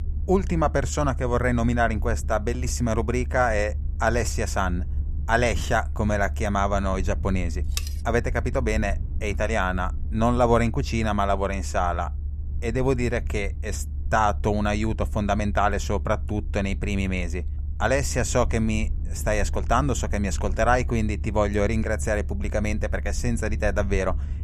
Ultima persona che vorrei nominare in questa bellissima rubrica è Alessia San. Alessia, come la chiamavano i giapponesi. Avete capito bene, è italiana, non lavora in cucina, ma lavora in sala. E devo dire che è stato un aiuto fondamentale, soprattutto nei primi mesi. Alessia, so che mi stai ascoltando, so che mi ascolterai, quindi ti voglio ringraziare pubblicamente perché senza di te davvero...